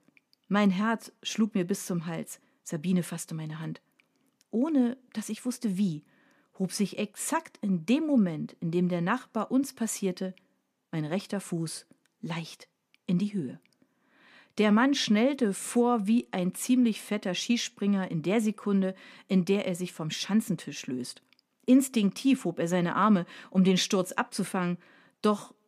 Mein Herz schlug mir bis zum Hals, Sabine fasste meine Hand. Ohne dass ich wusste, wie hob sich exakt in dem Moment, in dem der Nachbar uns passierte, mein rechter Fuß leicht in die Höhe. Der Mann schnellte vor wie ein ziemlich fetter Skispringer in der Sekunde, in der er sich vom Schanzentisch löst. Instinktiv hob er seine Arme, um den Sturz abzufangen, doch